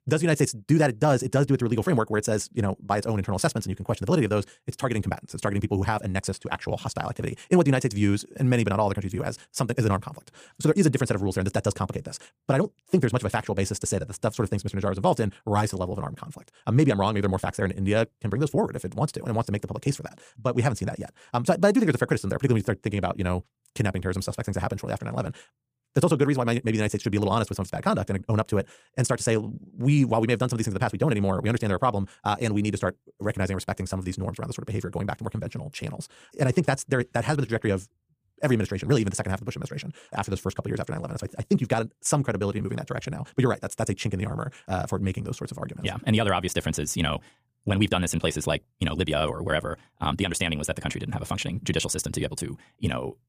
does the United States do that? It does. It does do it through a legal framework where it says, you know, by its own internal assessments and you can question the validity of those, it's targeting combatants. It's targeting people who have a nexus to actual hostile activity in what the United States views and many but not all other countries view as something – as an armed conflict. So there is a different set of rules there and this, that does complicate this. But I don't – Think there's much of a factual basis to say that the stuff, sort of things, Mr. Najjar was involved in, rise to the level of an armed conflict. Um, maybe I'm wrong. Maybe there are more facts there, and India can bring those forward if it wants to and it wants to make the public case for that. But we haven't seen that yet. Um, so, I, but I do think there's a fair criticism there, particularly when you start thinking about, you know, kidnapping, terrorism suspects, things that happened shortly after 9/11. That's also a good reason why my, maybe the United States should be a little honest with some of its bad conduct and own up to it. And start to say, we while we may have done some of these things in the past, we don't anymore. We understand they're a problem, uh, and we need to start recognizing and respecting some of these norms around this sort of behavior, going back to more conventional channels. And I think that's there. That has been the trajectory of every administration, really, even the second half of the bush administration, after those first couple of years after 9-11. And so I, th- I think you've got a, some credibility in moving that direction now. but you're right, that's that's a chink in the armor uh, for making those sorts of arguments. Yeah, and the other obvious difference is, you know, when we've done this in places like, you know, libya or wherever, um, the understanding was that the country didn't have a functioning judicial system to be able to, you know,